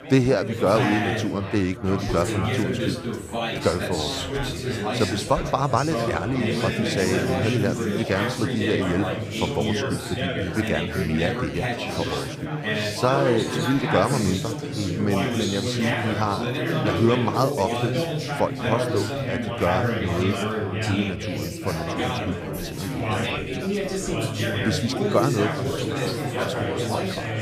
det her, vi gør ude i naturen, det er ikke noget, vi gør for naturens skyld. Det gør vi for vores egen skyld. Så hvis folk bare var lidt ærlige, og de sagde, her, vi vil gerne slå de her ihjel for vores skyld, fordi vi vil gerne have mere af det her for vores skyld. Så, øh, så ville det gøre mig mindre. Mm. Men, men jeg vil sige, vi har. jeg hører meget ofte folk påstå, at de gør noget ude i naturen for naturens skyld, selvom det ikke er for naturens skyld. Hvis vi skal gøre noget for naturens skyld, så skal vi i høj grad